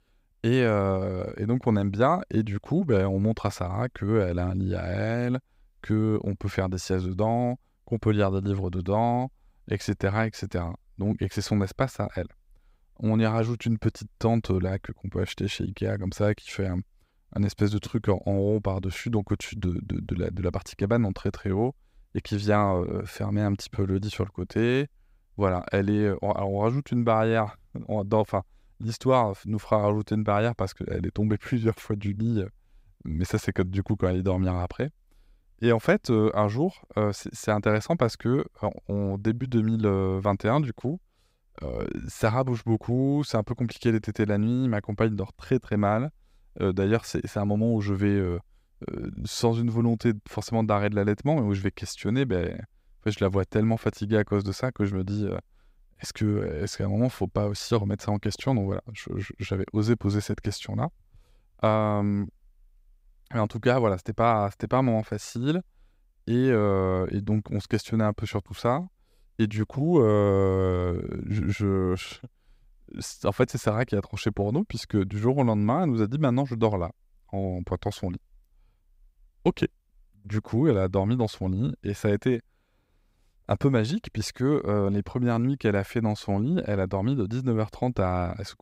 Et, euh, et donc on aime bien et du coup, ben, on montre à Sarah que elle a un lit à elle, que on peut faire des siestes dedans, qu'on peut lire des livres dedans, etc., etc. Donc, et que c'est son espace à elle. On y rajoute une petite tente là que, qu'on peut acheter chez Ikea comme ça, qui fait un, un espèce de truc en, en rond par-dessus, donc au-dessus de, de, de, la, de la partie cabane, en très très haut, et qui vient euh, fermer un petit peu le lit sur le côté. Voilà, elle est. on, alors on rajoute une barrière. On, dans, enfin, l'histoire nous fera rajouter une barrière parce qu'elle est tombée plusieurs fois du lit, mais ça c'est que du coup quand elle est dormira après. Et en fait euh, un jour, euh, c'est, c'est intéressant parce que en, en début 2021, du coup, euh, Sarah bouge beaucoup, c'est un peu compliqué les de la nuit, ma compagne dort très très mal. Euh, d'ailleurs, c'est, c'est un moment où je vais euh, euh, sans une volonté de, forcément d'arrêt de l'allaitement, mais où je vais questionner, ben, en fait, je la vois tellement fatiguée à cause de ça que je me dis euh, Est-ce que est qu'à un moment il ne faut pas aussi remettre ça en question? Donc voilà, je, je, j'avais osé poser cette question-là. Euh, mais en tout cas voilà c'était pas c'était pas un moment facile et, euh, et donc on se questionnait un peu sur tout ça et du coup euh, je, je, je en fait c'est Sarah qui a tranché pour nous puisque du jour au lendemain elle nous a dit maintenant je dors là en, en pointant son lit ok du coup elle a dormi dans son lit et ça a été un peu magique puisque euh, les premières nuits qu'elle a fait dans son lit elle a dormi de 19h30 à